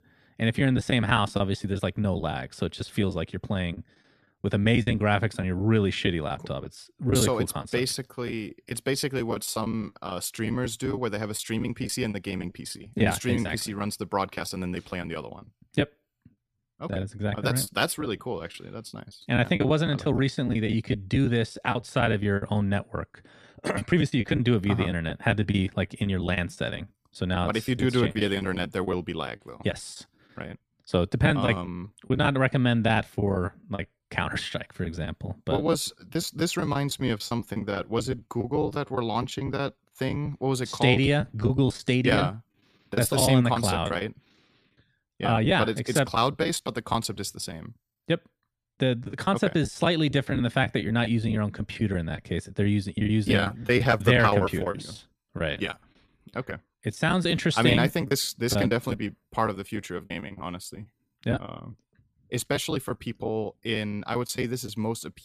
And if you're in the same house, obviously there's like no lag. So, it just feels like you're playing with amazing graphics on your really shitty laptop. Cool. It's really so cool it's concept. So, basically, it's basically what some uh, streamers do where they have a streaming PC and the gaming PC. And yeah. The streaming exactly. PC runs the broadcast and then they play on the other one. Okay. That is exactly oh, that's exactly right. that's that's really cool actually that's nice and yeah. i think it wasn't until know. recently that you could do this outside of your own network previously you couldn't do it via uh-huh. the internet had to be like in your lan setting so now but it's, if you do do changed. it via the internet there will be lag though yes right so it depends like um, would not recommend that for like counter-strike for example but what was this this reminds me of something that was it google that were launching that thing what was it stadia? called stadia google stadia yeah. that's, that's the all same in the concept cloud. right yeah uh, yeah but it's, except, it's cloud-based but the concept is the same yep the, the concept okay. is slightly different in the fact that you're not using your own computer in that case that they're using you're using yeah they have their the power computers. for you right yeah okay it sounds interesting i mean i think this this but... can definitely be part of the future of gaming honestly yeah uh, especially for people in i would say this is most